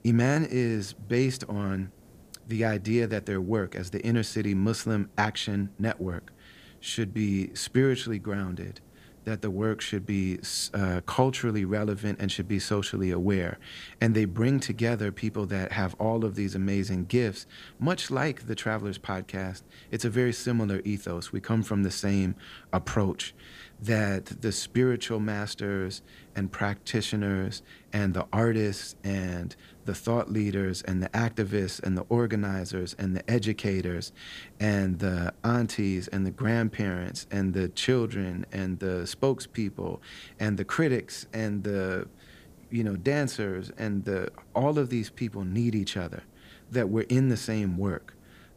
Iman is based on the idea that their work as the Inner City Muslim Action Network should be spiritually grounded, that the work should be culturally relevant and should be socially aware. And they bring together people that have all of these amazing gifts, much like the Travelers Podcast. It's a very similar ethos, we come from the same approach that the spiritual masters and practitioners and the artists and the thought leaders and the activists and the organizers and the educators and the aunties and the grandparents and the children and the spokespeople and the critics and the you know dancers and the all of these people need each other that we're in the same work